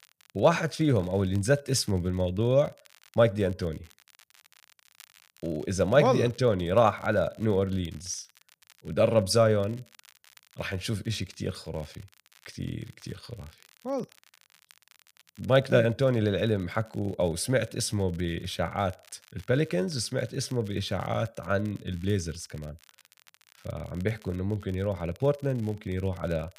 وواحد فيهم او اللي نزت اسمه بالموضوع مايك دي انتوني واذا مايك والله. دي انتوني راح على نيو اورلينز ودرب زايون راح نشوف إشي كتير خرافي كتير كتير خرافي والله. مايك انتوني للعلم حكوا او سمعت اسمه باشاعات البليكنز وسمعت اسمه باشاعات عن البليزرز كمان فعم بيحكوا انه ممكن يروح على بورتلاند ممكن يروح على